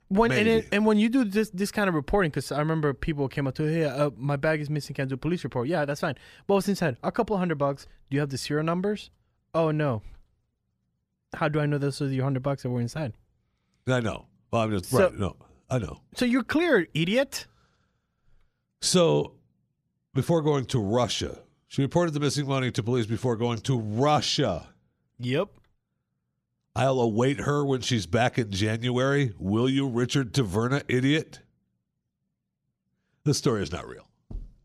When, maybe. And, it, and when you do this, this kind of reporting, because I remember people came up to, hey, uh, my bag is missing, can't do a police report. Yeah, that's fine. What was inside? A couple hundred bucks. Do you have the serial numbers? Oh, no. How do I know this is your hundred bucks that were inside? I know. Well, I'm just, so, right, no, I know. So you're clear, idiot. So before going to Russia, she reported the missing money to police before going to Russia. Yep. I'll await her when she's back in January. Will you, Richard Taverna, idiot? The story is not real.